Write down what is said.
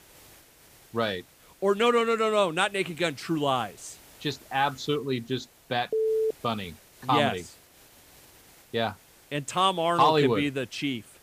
Right. Or no no no no no, not naked gun, true lies. Just absolutely just that funny comedy. Yes. Yeah. And Tom Arnold could be the chief.